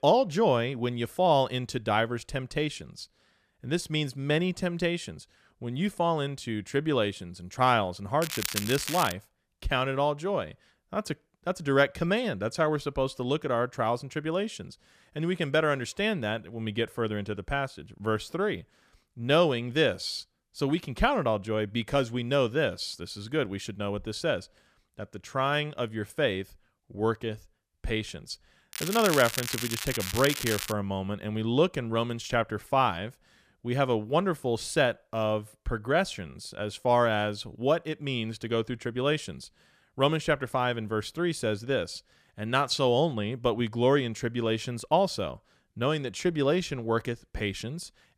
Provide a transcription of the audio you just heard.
all joy when you fall into divers temptations. And this means many temptations. When you fall into tribulations and trials and hardships in this life, count it all joy. That's a, that's a direct command. That's how we're supposed to look at our trials and tribulations. And we can better understand that when we get further into the passage. Verse 3, knowing this, so we can count it all joy because we know this. This is good. We should know what this says that the trying of your faith worketh patience. There's another reference. If we just take a break here for a moment and we look in Romans chapter 5, we have a wonderful set of progressions as far as what it means to go through tribulations. Romans chapter 5 and verse 3 says this And not so only, but we glory in tribulations also. Knowing that tribulation worketh patience,